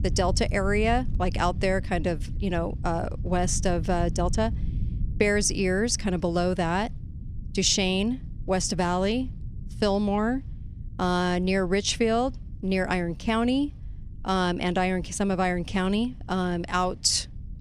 the Delta area, like out there, kind of you know uh, west of uh, Delta, Bears Ears, kind of below that, Duchesne, West Valley, Fillmore, uh, near Richfield, near Iron County, um, and Iron some of Iron County um, out.